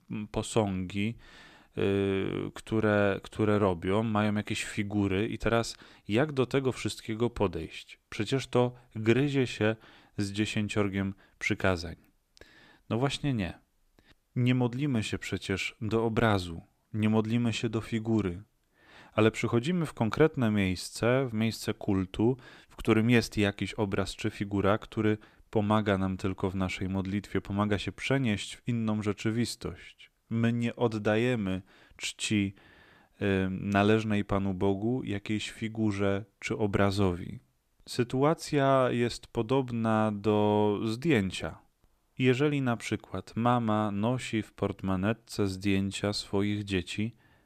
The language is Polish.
posągi. Yy, które, które robią, mają jakieś figury, i teraz jak do tego wszystkiego podejść? Przecież to gryzie się z dziesięciorgiem przykazań. No właśnie nie. Nie modlimy się przecież do obrazu, nie modlimy się do figury, ale przychodzimy w konkretne miejsce, w miejsce kultu, w którym jest jakiś obraz czy figura, który pomaga nam tylko w naszej modlitwie, pomaga się przenieść w inną rzeczywistość. My nie oddajemy czci należnej Panu Bogu jakiejś figurze czy obrazowi. Sytuacja jest podobna do zdjęcia. Jeżeli na przykład mama nosi w portmanetce zdjęcia swoich dzieci,